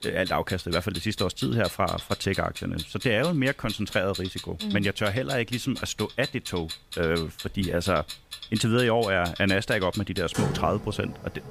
øh, alt afkastet, i hvert fald det sidste års tid her fra, fra tech-aktierne. Så det er jo en mere koncentreret risiko. Mm. Men jeg tør heller ikke ligesom at stå af det tog, øh, fordi altså indtil videre i år er, er Nasdaq op med de der små 30%, og det,